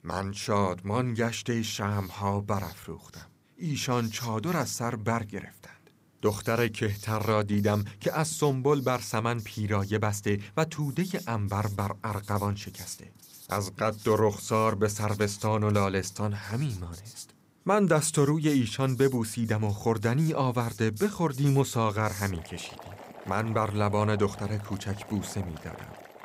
من شادمان گشت شمها برافروختم. ایشان چادر از سر برگرفتند دختر کهتر را دیدم که از سنبل بر سمن پیرایه بسته و توده انبر بر ارقوان شکسته. از قد و رخسار به سروستان و لالستان همی مانست. من دست و روی ایشان ببوسیدم و خوردنی آورده بخوردیم و ساغر همی کشیدیم. من بر لبان دختر کوچک بوسه می دادم.